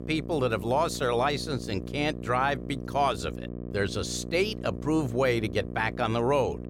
people that have lost their license and can't drive because of it. There's a state approved way to get back on the road.